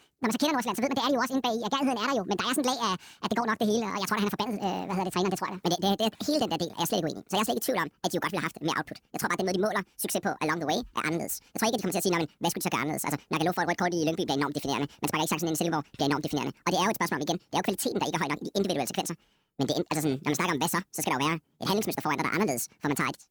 når man så kender Nordsjælland, så ved man, det er det jo også inde bag i. At er der jo, men der er sådan et lag af, at det går nok det hele, og jeg tror, at han er forbandet, øh, hvad hedder det træneren, Det tror jeg da. Men det er hele den der del, er jeg slet ikke uenig i. Så jeg er slet ikke i tvivl om at de jo godt ville have haft mere output. Jeg tror bare, at den måde, de måler succes på along the way, er anderledes. Jeg tror ikke, at de kommer til at sige, Nå, men, hvad skulle de så gøre anderledes? Altså, for for et rødt kort i Lyngby, bliver enormt definerende. Man sparker ikke chancen ind i Silkeborg, bliver enormt definerende. Og det er jo et spørgsmål om, igen, det er jo kvaliteten, der ikke er høj nok i de individuelle sekvenser. Men det er, altså sådan, når man snakker om, hvad så, så skal der jo være et handlingsmønster foran dig, der er anderledes, for man tager et,